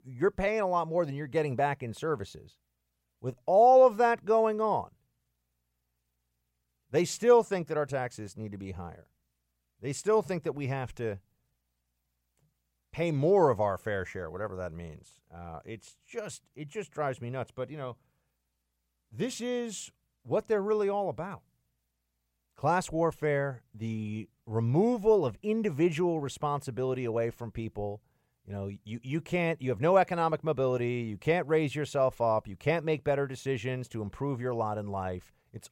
you're paying a lot more than you're getting back in services. With all of that going on, they still think that our taxes need to be higher. They still think that we have to pay more of our fair share, whatever that means. Uh, it's just, it just drives me nuts. But, you know, this is what they're really all about. Class warfare, the removal of individual responsibility away from people. You know, you, you can't, you have no economic mobility. You can't raise yourself up. You can't make better decisions to improve your lot in life. It's